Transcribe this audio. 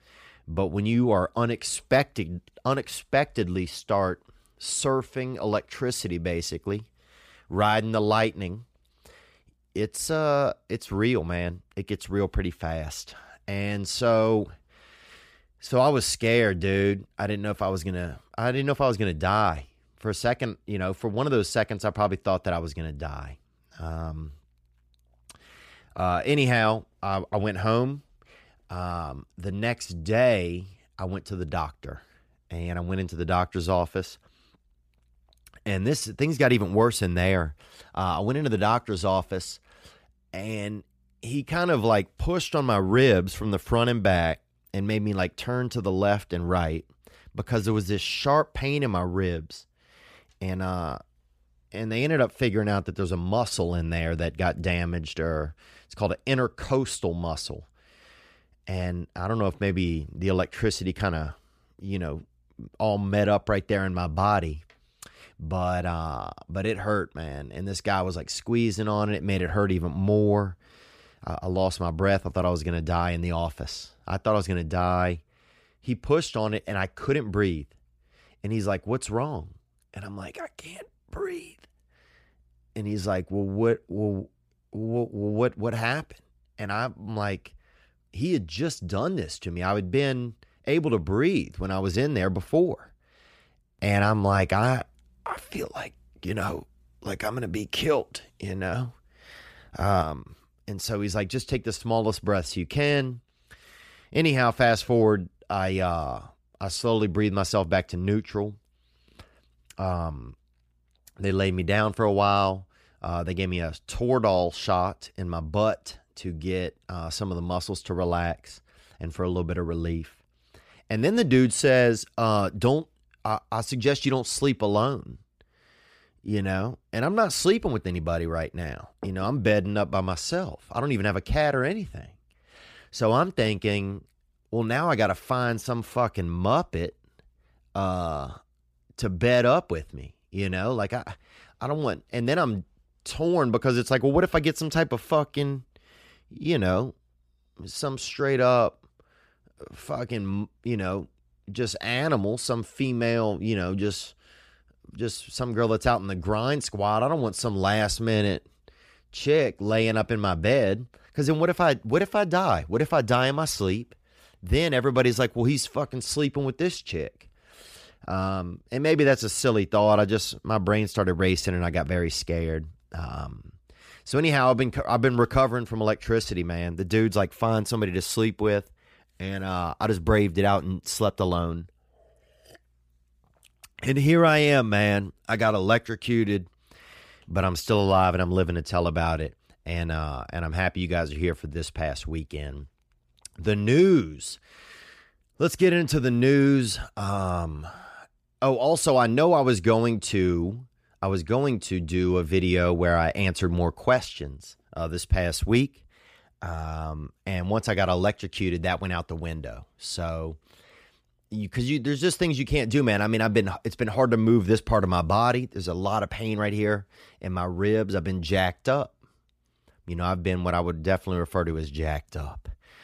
But when you are unexpected unexpectedly start surfing electricity basically, riding the lightning, it's uh it's real, man. It gets real pretty fast. And so so I was scared, dude. I didn't know if I was gonna I didn't know if I was gonna die. For a second, you know, for one of those seconds, I probably thought that I was going to die. Um, uh, anyhow, I, I went home. Um, the next day, I went to the doctor and I went into the doctor's office. And this, things got even worse in there. Uh, I went into the doctor's office and he kind of like pushed on my ribs from the front and back and made me like turn to the left and right because there was this sharp pain in my ribs. And uh, and they ended up figuring out that there's a muscle in there that got damaged, or it's called an intercostal muscle. And I don't know if maybe the electricity kind of, you know, all met up right there in my body, but uh, but it hurt, man. And this guy was like squeezing on it; it made it hurt even more. I lost my breath. I thought I was going to die in the office. I thought I was going to die. He pushed on it, and I couldn't breathe. And he's like, "What's wrong?" And I'm like, I can't breathe. And he's like, well what, well, what, what, what happened? And I'm like, He had just done this to me. I had been able to breathe when I was in there before. And I'm like, I, I feel like you know, like I'm going to be killed, you know. Um. And so he's like, Just take the smallest breaths you can. Anyhow, fast forward. I, uh, I slowly breathe myself back to neutral. Um they laid me down for a while. Uh they gave me a toradol shot in my butt to get uh some of the muscles to relax and for a little bit of relief. And then the dude says, uh don't I, I suggest you don't sleep alone. You know, and I'm not sleeping with anybody right now. You know, I'm bedding up by myself. I don't even have a cat or anything. So I'm thinking, well now I got to find some fucking muppet. Uh to bed up with me you know like i i don't want and then i'm torn because it's like well what if i get some type of fucking you know some straight up fucking you know just animal some female you know just just some girl that's out in the grind squad i don't want some last minute chick laying up in my bed cuz then what if i what if i die what if i die in my sleep then everybody's like well he's fucking sleeping with this chick um, and maybe that's a silly thought I just my brain started racing and I got very scared um, so anyhow I've been I've been recovering from electricity man the dude's like find somebody to sleep with and uh, I just braved it out and slept alone and here I am man I got electrocuted but I'm still alive and I'm living to tell about it and uh and I'm happy you guys are here for this past weekend the news let's get into the news um. Oh, also, I know I was going to, I was going to do a video where I answered more questions uh, this past week, um, and once I got electrocuted, that went out the window. So, because you, you, there's just things you can't do, man. I mean, I've been, it's been hard to move this part of my body. There's a lot of pain right here in my ribs. I've been jacked up. You know, I've been what I would definitely refer to as jacked up.